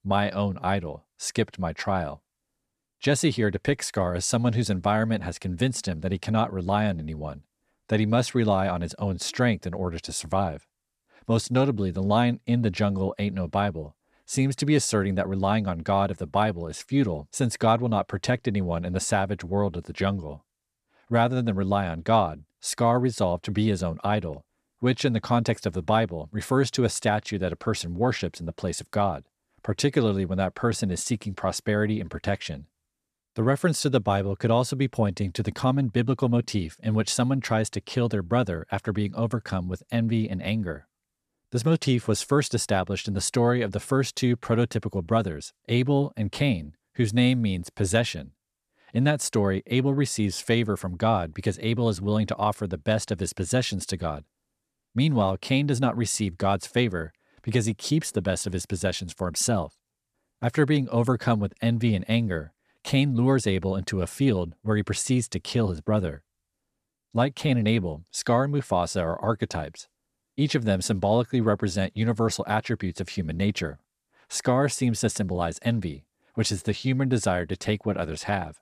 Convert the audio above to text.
My own idol, skipped my trial. Jesse here depicts Scar as someone whose environment has convinced him that he cannot rely on anyone, that he must rely on his own strength in order to survive. Most notably, the line, In the Jungle Ain't No Bible, seems to be asserting that relying on God of the Bible is futile since God will not protect anyone in the savage world of the jungle. Rather than rely on God, Scar resolved to be his own idol, which in the context of the Bible refers to a statue that a person worships in the place of God, particularly when that person is seeking prosperity and protection. The reference to the Bible could also be pointing to the common biblical motif in which someone tries to kill their brother after being overcome with envy and anger. This motif was first established in the story of the first two prototypical brothers, Abel and Cain, whose name means possession. In that story, Abel receives favor from God because Abel is willing to offer the best of his possessions to God. Meanwhile, Cain does not receive God's favor because he keeps the best of his possessions for himself. After being overcome with envy and anger, Cain lures Abel into a field where he proceeds to kill his brother. Like Cain and Abel, Scar and Mufasa are archetypes. Each of them symbolically represent universal attributes of human nature. Scar seems to symbolize envy, which is the human desire to take what others have.